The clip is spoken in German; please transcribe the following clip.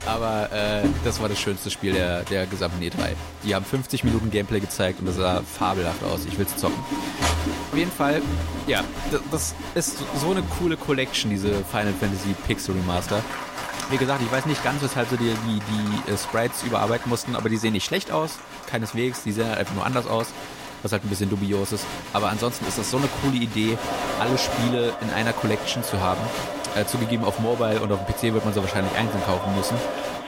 Aber äh, das war das schönste Spiel der der gesamten E3. Die haben 50 Minuten Gameplay gezeigt und das sah fabelhaft aus. Ich will's zocken. Auf jeden Fall, ja, das, das ist so eine coole Collection, diese Final Fantasy Pixel Remaster. Wie gesagt, ich weiß nicht ganz, weshalb sie die, die, die Sprites überarbeiten mussten, aber die sehen nicht schlecht aus, keineswegs. Die sehen halt einfach nur anders aus, was halt ein bisschen dubios ist. Aber ansonsten ist das so eine coole Idee, alle Spiele in einer Collection zu haben. Äh, zugegeben, auf Mobile und auf dem PC wird man sie wahrscheinlich einzeln kaufen müssen.